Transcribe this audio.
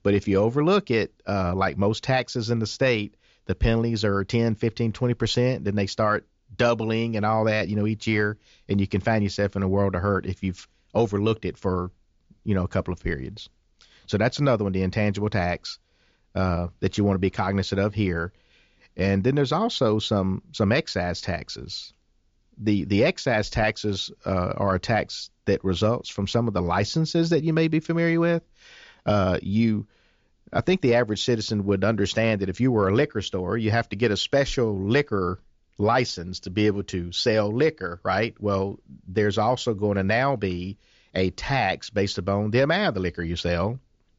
But if you overlook it, uh, like most taxes in the state, the penalties are 10, 15, 20%, then they start Doubling and all that, you know, each year, and you can find yourself in a world of hurt if you've overlooked it for, you know, a couple of periods. So that's another one the intangible tax uh, that you want to be cognizant of here. And then there's also some, some excise taxes. The, the excise taxes uh, are a tax that results from some of the licenses that you may be familiar with. Uh, You, I think the average citizen would understand that if you were a liquor store, you have to get a special liquor license to be able to sell liquor, right? Well, there's also going to now be a tax based upon the amount of the liquor you sell,